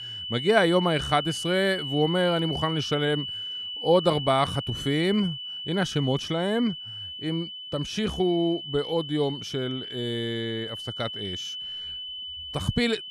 מגיע היום ה-11 והוא אומר, אני מוכן לשלם עוד ארבעה חטופים, הנה השמות שלהם, אם תמשיכו בעוד יום של אה, הפסקת אש.